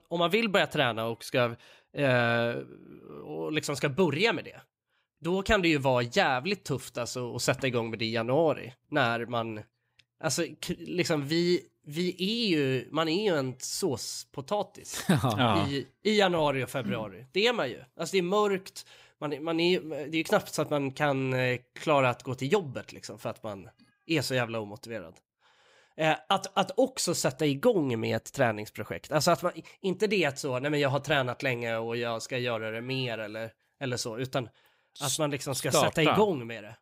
om man vill börja träna och ska, eh, och liksom ska börja med det, då kan det ju vara jävligt tufft alltså, att sätta igång med det i januari när man, alltså k- liksom vi, vi är ju, man är ju en såspotatis ja. i, i januari och februari. Mm. Det är man ju, alltså det är mörkt, man är, man är, det är ju knappt så att man kan klara att gå till jobbet liksom för att man är så jävla omotiverad. Eh, att, att också sätta igång med ett träningsprojekt, alltså att man, inte det att så, nej men jag har tränat länge och jag ska göra det mer eller, eller så, utan att man liksom ska starta. sätta igång med det.